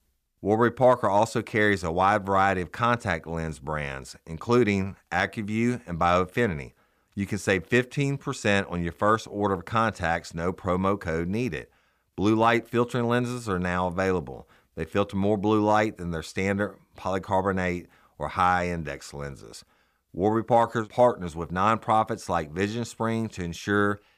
Warby Parker also carries a wide variety of contact lens brands, including Acuvue and BioAffinity. You can save 15% on your first order of contacts. No promo code needed. Blue light filtering lenses are now available. They filter more blue light than their standard polycarbonate or high index lenses. Warby Parker partners with nonprofits like Vision Spring to ensure